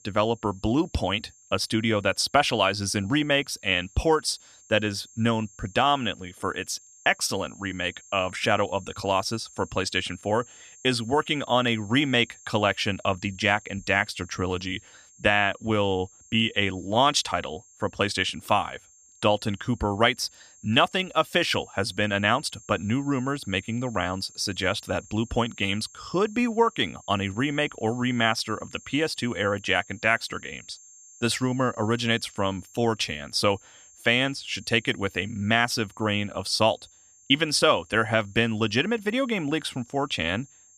developer Bluepoint, a studio that specializes in remakes and ports that is known predominantly for its excellent remake of Shadow of the Colossus for PlayStation 4, is working on a remake collection of the Jack and Daxter trilogy that will be a launch title for PlayStation 5. Dalton Cooper writes Nothing official has been announced, but new rumors making the rounds suggest that Bluepoint Games could be working on a remake or remaster of the PS2 era Jack and Daxter games. This rumor originates from 4chan, so fans should take it with a massive grain of salt. Even so, there have been legitimate video game leaks from 4chan.